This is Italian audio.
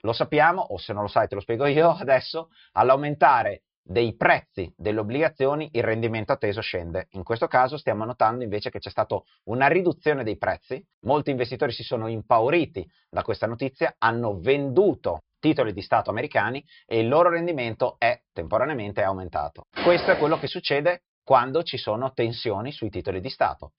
Lo sappiamo, o se non lo sai, te lo spiego io adesso: all'aumentare dei prezzi delle obbligazioni il rendimento atteso scende. In questo caso, stiamo notando invece che c'è stata una riduzione dei prezzi. Molti investitori si sono impauriti da questa notizia, hanno venduto. Titoli di Stato americani e il loro rendimento è temporaneamente aumentato. Questo è quello che succede quando ci sono tensioni sui titoli di Stato.